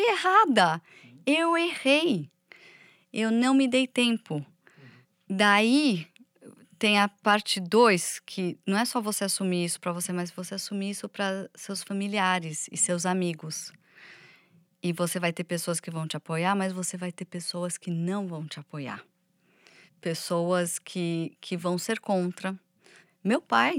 errada. Eu errei. Eu não me dei tempo. Uhum. Daí tem a parte 2, que não é só você assumir isso para você, mas você assumir isso para seus familiares e seus amigos. E você vai ter pessoas que vão te apoiar, mas você vai ter pessoas que não vão te apoiar. Pessoas que que vão ser contra. Meu pai,